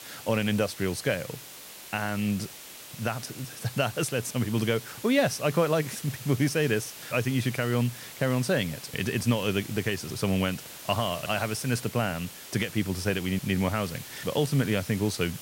on an industrial scale and that that has led some people to go oh yes I quite like people who say this I think you should carry on carry on saying it, it it's not the, the case that someone went aha I have a sinister plan to get people to say that we need more housing but ultimately I think also